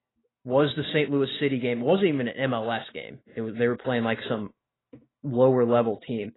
was the St. Louis City game. It wasn't even an MLS game. It was they were playing like some lower level team.